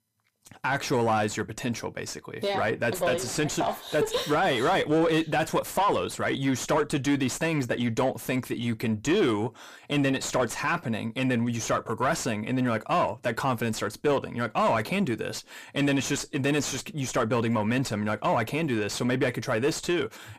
Actualize your potential, basically, yeah, right? That's that's essentially myself. that's right, right? Well, it, that's what follows, right? You start to do these things that you don't think that you can do, and then it starts happening, and then you start progressing, and then you're like, oh, that confidence starts building. You're like, oh, I can do this, and then it's just, and then it's just, you start building momentum. You're like, oh, I can do this, so maybe I could try this too,